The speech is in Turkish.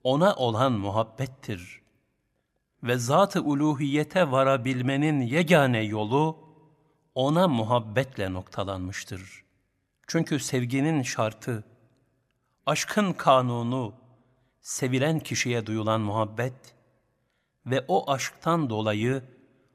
ona olan muhabbettir. Ve zat-ı uluhiyete varabilmenin yegane yolu ona muhabbetle noktalanmıştır. Çünkü sevginin şartı, aşkın kanunu, sevilen kişiye duyulan muhabbet ve o aşktan dolayı